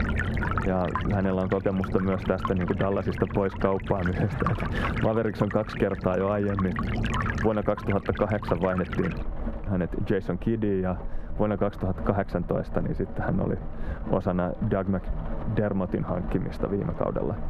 – ja hänellä on kokemusta myös tästä niin kuin Dallasista pois kauppaamisesta. Maveriks on kaksi kertaa jo aiemmin Vuonna 2008 vaihdettiin hänet Jason Kiddiin ja vuonna 2018 niin sitten hän oli osana Doug McDermottin hankkimista viime kaudella.